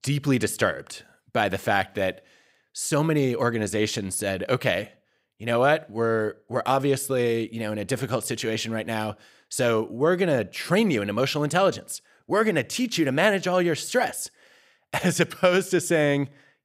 deeply disturbed by the fact that so many organizations said okay you know what? We're, we're obviously you know, in a difficult situation right now. So we're going to train you in emotional intelligence. We're going to teach you to manage all your stress. As opposed to saying,